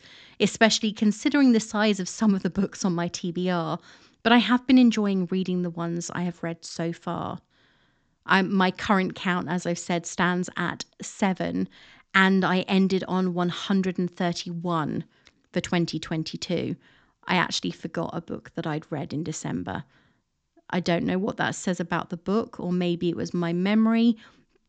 especially considering the size of some of the books on my TBR, but I have been enjoying reading the ones I have read so far. I, my current count, as I've said, stands at 7, and I ended on 131. For 2022, I actually forgot a book that I'd read in December. I don't know what that says about the book, or maybe it was my memory,